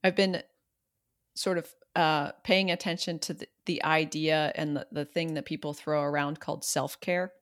i've been sort of uh paying attention to the, the idea and the, the thing that people throw around called self-care and